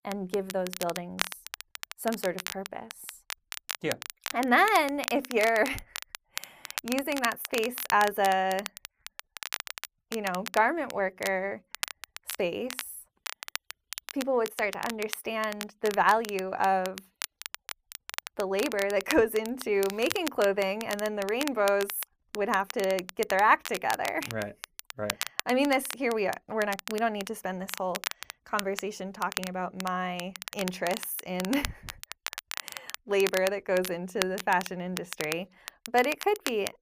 and give those buildings some sort of purpose. Yeah. And then if you're. Using that space as a you know, garment worker space, people would start to understand the value of the labor that goes into making clothing and then the rainbows would have to get their act together. Right. Right. I mean this here we are we're not we don't need to spend this whole conversation talking about my interests in labor that goes into the fashion industry but it could be